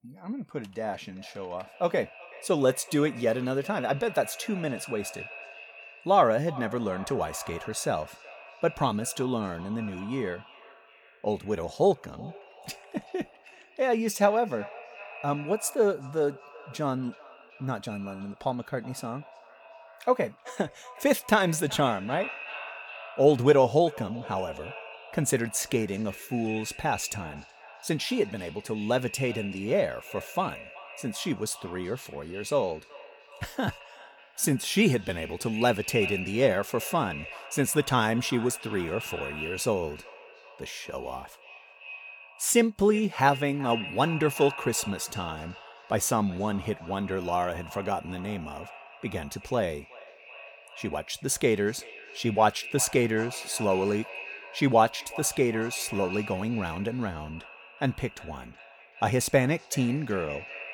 I'm gonna put a dash in and show off. Okay, so let's do it yet another time. I bet that's two minutes wasted laura had never learned to ice skate herself but promised to learn in the new year old widow holcomb. Hey, yeah, i used to, however um what's the the john not john lennon and the paul mccartney song okay fifth time's the charm right. old widow holcomb however considered skating a fool's pastime since she had been able to levitate in the air for fun since she was three or four years old. Since she had been able to levitate in the air for fun since the time she was three or four years old. The show off. Simply Having a Wonderful Christmas Time, by some one hit wonder Lara had forgotten the name of, began to play. She watched the skaters, she watched the skaters slowly, she watched the skaters slowly going round and round, and picked one, a Hispanic teen girl,